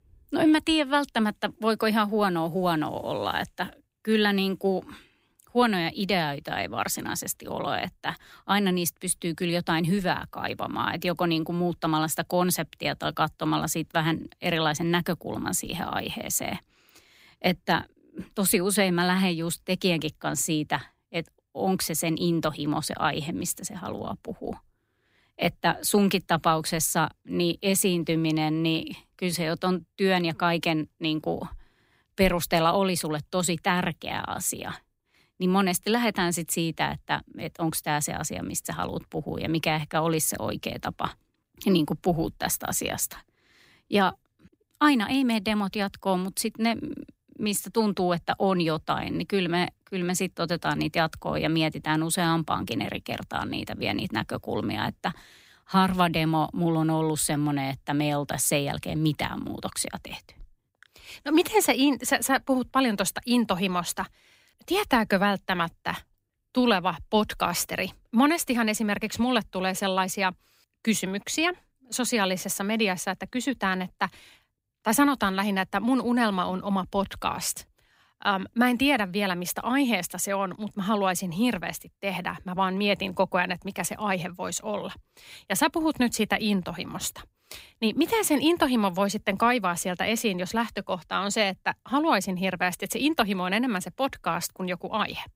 No en mä tiedä välttämättä, voiko ihan huonoa huonoa olla, että kyllä niin kuin... Huonoja ideoita ei varsinaisesti ole, että aina niistä pystyy kyllä jotain hyvää kaivamaan, että joko niin kuin muuttamalla sitä konseptia tai katsomalla siitä vähän erilaisen näkökulman siihen aiheeseen. Että tosi usein mä lähden just tekijänkin kanssa siitä, että onko se sen intohimo se aihe, mistä se haluaa puhua. Että sunkin tapauksessa niin esiintyminen, niin kyllä se on työn ja kaiken niin kuin perusteella oli sulle tosi tärkeä asia niin monesti lähdetään sit siitä, että et onko tämä se asia, mistä sä haluat puhua, ja mikä ehkä olisi se oikea tapa niin puhua tästä asiasta. Ja aina ei mee demot jatkoon, mutta sitten ne, mistä tuntuu, että on jotain, niin kyllä me, me sitten otetaan niitä jatkoon ja mietitään useampaankin eri kertaan niitä, vie niitä näkökulmia, että harva demo, mulla on ollut semmoinen, että me ei sen jälkeen mitään muutoksia tehty. No miten se, sä, sä, sä puhut paljon tuosta intohimosta, Tietääkö välttämättä tuleva podcasteri? Monestihan esimerkiksi mulle tulee sellaisia kysymyksiä sosiaalisessa mediassa, että kysytään, että tai sanotaan lähinnä, että mun unelma on oma podcast. Ähm, mä en tiedä vielä, mistä aiheesta se on, mutta mä haluaisin hirveästi tehdä. Mä vaan mietin koko ajan, että mikä se aihe voisi olla. Ja sä puhut nyt siitä intohimosta. Niin miten sen intohimo voi sitten kaivaa sieltä esiin, jos lähtökohta on se, että haluaisin hirveästi, että se intohimo on enemmän se podcast kuin joku aihe?